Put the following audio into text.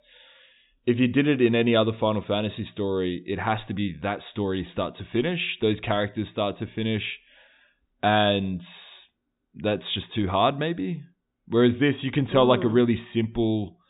if you did it in any other Final Fantasy story, it has to be that story start to finish, those characters start to finish. And that's just too hard, maybe. Whereas this, you can tell like a really simple,